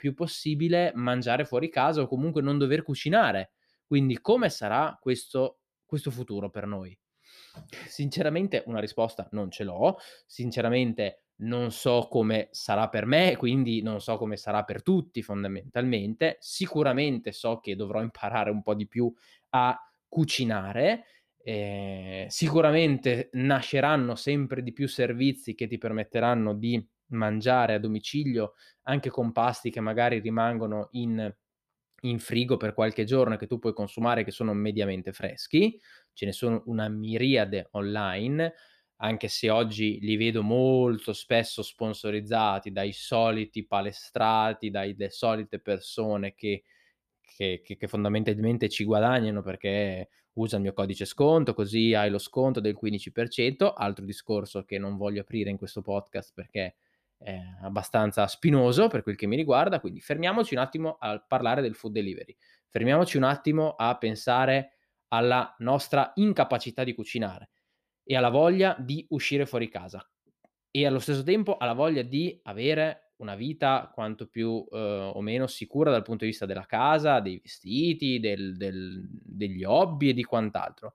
possibile mangiare fuori casa o comunque non dover cucinare. Quindi, come sarà questo? questo futuro per noi? Sinceramente una risposta non ce l'ho, sinceramente non so come sarà per me, quindi non so come sarà per tutti fondamentalmente, sicuramente so che dovrò imparare un po' di più a cucinare, eh, sicuramente nasceranno sempre di più servizi che ti permetteranno di mangiare a domicilio anche con pasti che magari rimangono in in frigo per qualche giorno che tu puoi consumare che sono mediamente freschi. Ce ne sono una miriade online. Anche se oggi li vedo molto spesso sponsorizzati dai soliti palestrati, dalle solite persone che, che, che fondamentalmente ci guadagnano perché usa il mio codice sconto. Così hai lo sconto del 15%. Altro discorso che non voglio aprire in questo podcast perché. È abbastanza spinoso per quel che mi riguarda, quindi fermiamoci un attimo a parlare del food delivery, fermiamoci un attimo a pensare alla nostra incapacità di cucinare e alla voglia di uscire fuori casa e allo stesso tempo alla voglia di avere una vita quanto più eh, o meno sicura dal punto di vista della casa, dei vestiti, del, del, degli hobby e di quant'altro.